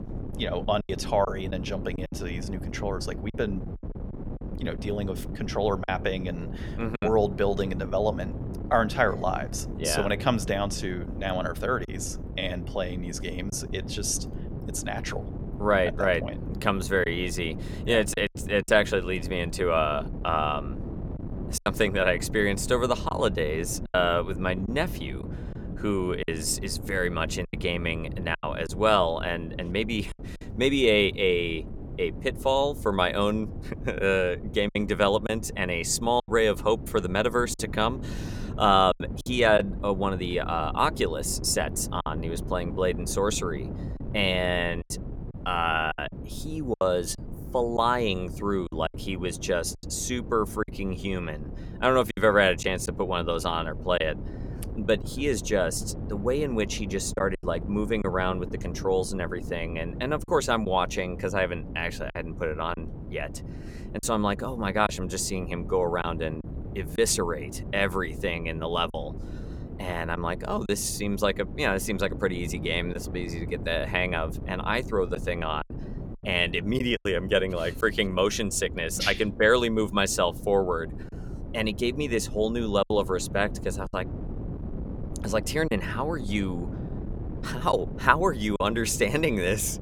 you know on the Atari and then jumping into these new controllers, like we've been you know dealing with controller mapping and mm-hmm. world building and development our entire lives yeah. so when it comes down to now in our 30s and playing these games it's just it's natural right at that right point. it comes very easy yeah, yeah. it's it's it actually leads me into a um, something that I experienced over the holidays uh, with my nephew who is is very much into gaming now as well and and maybe maybe a a a pitfall for my own uh, gaming development and a small ray of hope for the metaverse to come. Um, he had uh, one of the uh, Oculus sets on. He was playing Blade and Sorcery and uh, he was flying through like he was just super freaking human. I don't know if you've ever had a chance to put one of those on or play it but he is just the way in which he just started like moving around with the controls and everything. and and of course, I'm watching because I haven't actually I hadn't put it on yet. And so I'm like, oh my gosh, I'm just seeing him go around and eviscerate everything in the level. And I'm like, oh, this seems like a you know, this seems like a pretty easy game. This will be easy to get the hang of. And I throw the thing on, and immediately I'm getting like freaking motion sickness. I can barely move myself forward. And it gave me this whole new level of respect because I was like, I was like Tiernan, how are you? How how are you understanding this